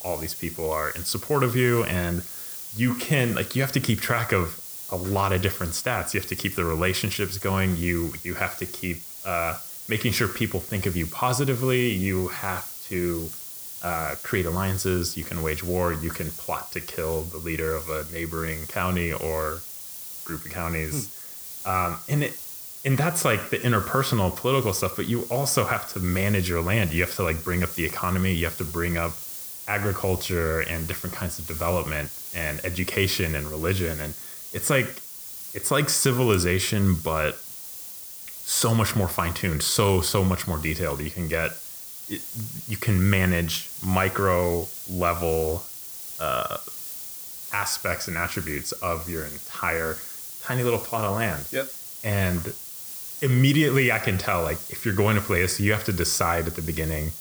all these people are in support of you, and you can like you have to keep track of. A lot of different stats. You have to keep the relationships going. You you have to keep uh, making sure people think of you positively. You have to uh, create alliances. You can wage war. You can plot to kill the leader of a neighboring county or group of counties. Hmm. Um, and it and that's like the interpersonal political stuff. But you also have to manage your land. You have to like bring up the economy. You have to bring up agriculture and different kinds of development and education and religion and. It's like, it's like civilization, but so much more fine tuned. So so much more detailed. You can get, you can manage micro level uh, aspects and attributes of your entire tiny little plot of land. Yep, and immediately I can tell, like if you're going to play this, you have to decide at the beginning